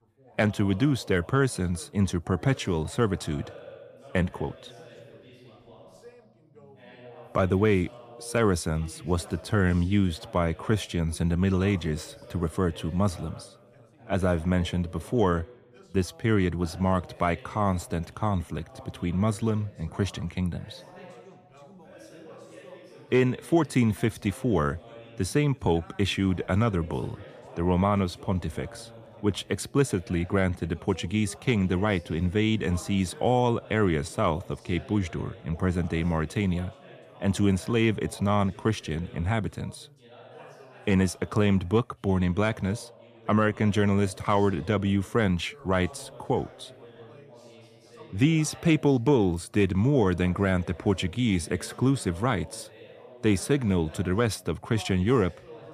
And to reduce their persons into perpetual servitude. End quote. By the way, Saracens was the term used by Christians in the Middle Ages to refer to Muslims. As I've mentioned before, this period was marked by constant conflict between Muslim and Christian kingdoms. In 1454, the same pope issued another bull, the Romanus Pontifex. Which explicitly granted the Portuguese king the right to invade and seize all areas south of Cape Bujdur in present day Mauritania and to enslave its non Christian inhabitants. In his acclaimed book, Born in Blackness, American journalist Howard W. French writes quote, These papal bulls did more than grant the Portuguese exclusive rights, they signaled to the rest of Christian Europe